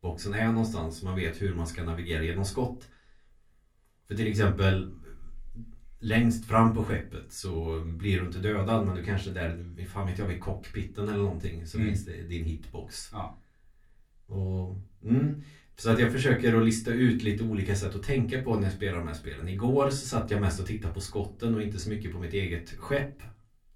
är någonstans. Så man vet hur man ska navigera genom skott. För till exempel längst fram på skeppet så blir du inte dödad. Men du kanske är där, fan vet jag, vid cockpiten eller någonting. Så mm. finns det din hitbox. Ja. Och, mm. Så att jag försöker att lista ut lite olika sätt att tänka på när jag spelar de här spelen. Igår så satt jag mest och tittade på skotten och inte så mycket på mitt eget skepp.